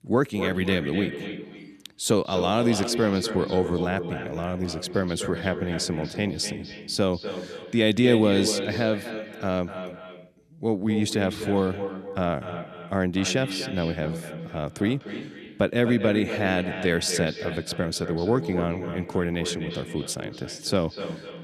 working every day of the week. So a lot of these experiments were overlapping. A lot of these experiments were happening simultaneously. So the idea was I have uh, well we used to have four uh, R&D chefs. Now we have uh, three, but everybody had their set of experiments that they were working on in coordination with our food scientists. So